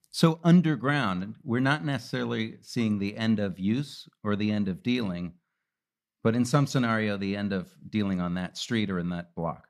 So, underground, we're not necessarily seeing the end of use or the end of dealing, but in some scenario, the end of dealing on that street or in that block.